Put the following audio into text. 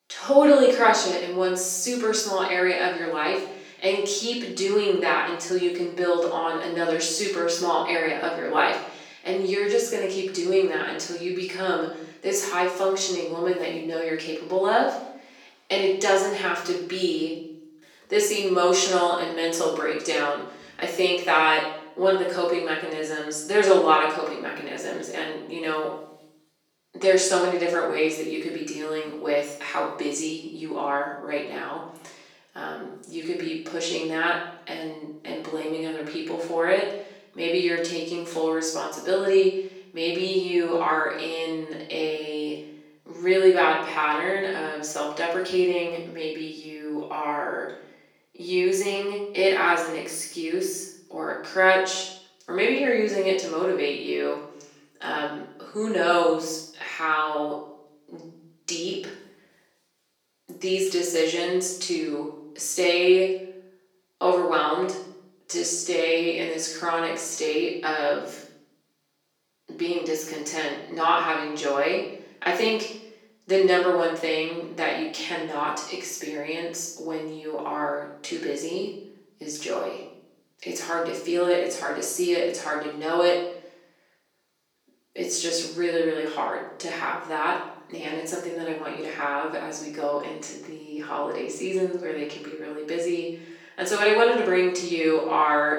totally crush it in one super small area of your life and keep doing that until you can build on another super small area of your life. And you're just going to keep doing that until you become this high functioning woman that you know you're capable of. And it doesn't have to be this emotional and mental breakdown. I think that one of the coping mechanisms there's a lot of coping mechanisms and you know there's so many different ways that you could be dealing with how busy you are right now um, you could be pushing that and and blaming other people for it maybe you're taking full responsibility maybe you are in a really bad pattern of self-deprecating maybe you are using it as an excuse or a crutch, or maybe you're using it to motivate you. Um, who knows how deep these decisions to stay overwhelmed, to stay in this chronic state of being discontent, not having joy. I think the number one thing that you cannot experience when you are too busy is joy it's hard to feel it it's hard to see it it's hard to know it it's just really really hard to have that and it's something that i want you to have as we go into the holiday seasons where they can be really busy and so what i wanted to bring to you are